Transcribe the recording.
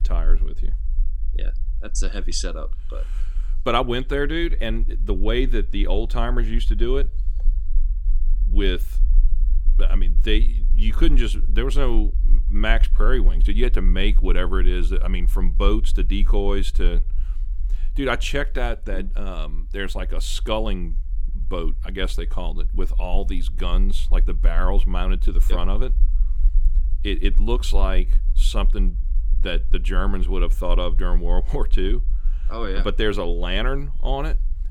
tires with you. Yeah, that's a heavy setup. But but I went there, dude, and the way that the old timers used to do it with. I mean, they—you couldn't just. There was no max prairie wings, did You had to make whatever it is. That, I mean, from boats to decoys to, dude. I checked out that um, there's like a sculling boat, I guess they called it, with all these guns, like the barrels mounted to the front yep. of it. it. It looks like something that the Germans would have thought of during World War II. Oh yeah, but there's a lantern on it.